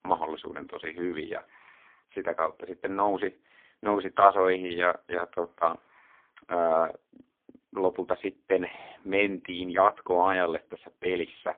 mahdollisuuden tosi hyvin ja sitä kautta sitten nousi, nousi tasoihin ja... ja tota Öö, lopulta sitten mentiin jatkoajalle tässä pelissä.